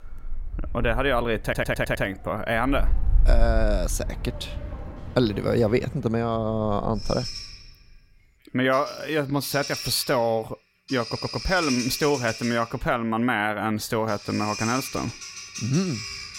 Och det hade jag aldrig tänkt på, är han det? Eh, säkert. Eller det var, jag vet inte men jag antar det. Men jag, jag måste säga att jag förstår Jakob storheten med Jakob Hellman mer än storheten med Håkan Hellström. Mm.